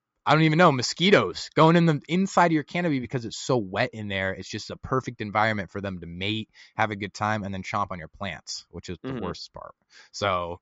I don't even know mosquitoes going in the inside of your canopy because it's so wet in there. It's just a perfect environment for them to mate, have a good time and then chomp on your plants, which is mm-hmm. the worst part. So,